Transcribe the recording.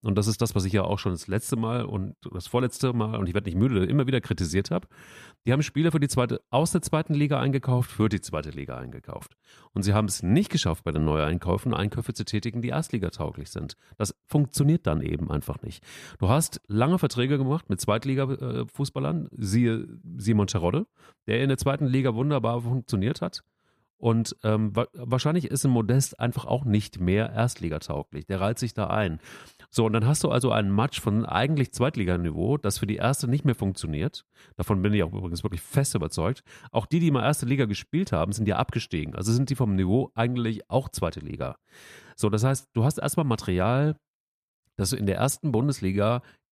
Und das ist das, was ich ja auch schon das letzte Mal und das vorletzte Mal, und ich werde nicht müde, immer wieder kritisiert habe. Die haben Spieler aus der zweiten Liga eingekauft, für die zweite Liga eingekauft. Und sie haben es nicht geschafft, bei den Neueinkäufen Einkäufe zu tätigen, die erstliga tauglich sind. Das funktioniert. Funktioniert dann eben einfach nicht. Du hast lange Verträge gemacht mit Zweitliga-Fußballern, siehe Simon Charotte, der in der zweiten Liga wunderbar funktioniert hat. Und ähm, wa- wahrscheinlich ist ein Modest einfach auch nicht mehr Erstliga-tauglich. Der reiht sich da ein. So, und dann hast du also einen Match von eigentlich Zweitliganiveau, das für die Erste nicht mehr funktioniert. Davon bin ich auch übrigens wirklich fest überzeugt. Auch die, die mal Erste Liga gespielt haben, sind ja abgestiegen. Also sind die vom Niveau eigentlich auch Zweite Liga. So, das heißt, du hast erstmal Material dass du in der ersten Bundesliga